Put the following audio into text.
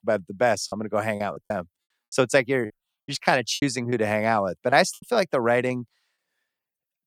about it the best, so I'm gonna go hang out with them, so it's like you're you're just kind of choosing who to hang out with, but I still feel like the writing.